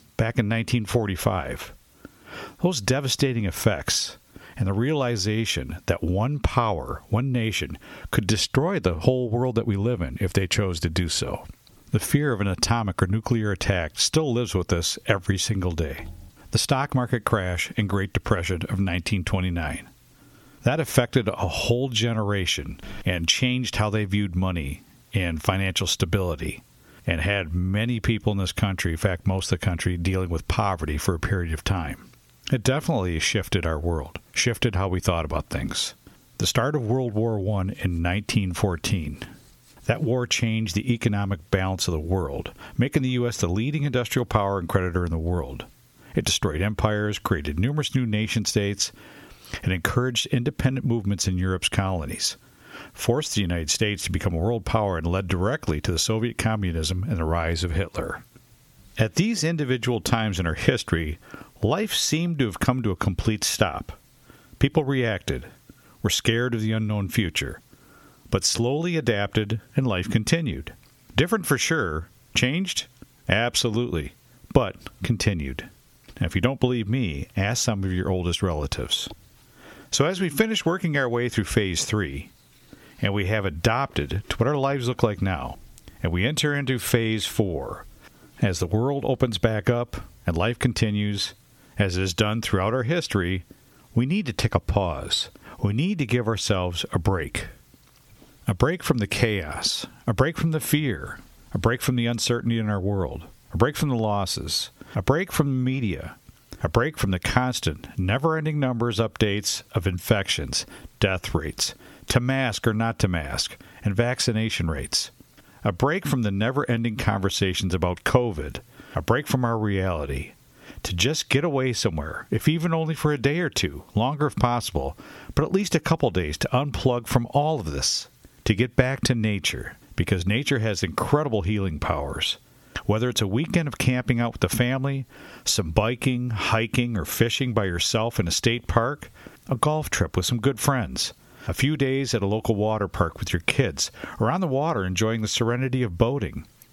back in 1945. Those devastating effects, and the realization that one power, one nation, could destroy the whole world that we live in if they chose to do so. The fear of an atomic or nuclear attack still lives with us every single day. The stock market crash and Great Depression of 1929 that affected a whole generation and changed how they viewed money. And financial stability, and had many people in this country, in fact, most of the country, dealing with poverty for a period of time. It definitely shifted our world, shifted how we thought about things. The start of World War I in 1914 that war changed the economic balance of the world, making the U.S. the leading industrial power and creditor in the world. It destroyed empires, created numerous new nation states, and encouraged independent movements in Europe's colonies forced the United States to become a world power and led directly to the Soviet communism and the rise of Hitler. At these individual times in our history, life seemed to have come to a complete stop. People reacted were scared of the unknown future, but slowly adapted and life continued. Different for sure, changed absolutely, but continued. Now if you don't believe me, ask some of your oldest relatives. So as we finish working our way through phase 3, and we have adopted to what our lives look like now, and we enter into phase four. As the world opens back up and life continues, as it has done throughout our history, we need to take a pause. We need to give ourselves a break. A break from the chaos, a break from the fear, a break from the uncertainty in our world, a break from the losses, a break from the media, a break from the constant, never ending numbers updates of infections, death rates. To mask or not to mask, and vaccination rates. A break from the never ending conversations about COVID. A break from our reality. To just get away somewhere, if even only for a day or two, longer if possible, but at least a couple days to unplug from all of this. To get back to nature, because nature has incredible healing powers. Whether it's a weekend of camping out with the family, some biking, hiking, or fishing by yourself in a state park, a golf trip with some good friends. A few days at a local water park with your kids, or on the water enjoying the serenity of boating,